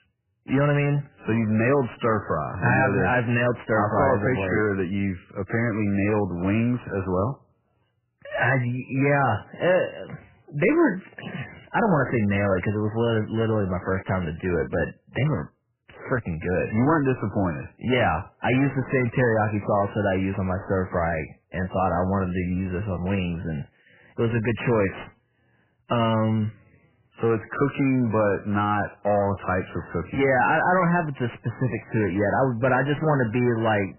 You know what I mean? So you've nailed stir fry. We I have. This. I've nailed stir fry. I fries. saw a picture that you've apparently nailed wings as well. I, yeah, uh, they were. I don't want to say nail it because it was literally my first time to do it, but they were freaking good you weren't disappointed yeah i used the same teriyaki sauce that i use on my stir fry and thought i wanted to use this on wings and it was a good choice um so it's cooking but not all types of cooking yeah i, I don't have the specifics to it yet i but i just want to be like